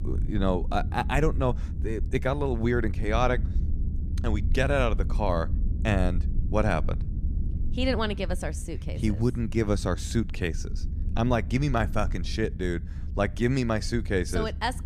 You know, I, I don't know. It, it got a little weird and chaotic and we get out of the car and what happened? He didn't want to give us our suitcases. He wouldn't give us our suitcases. I'm like give me my fucking shit dude. Like give me my suitcases. So it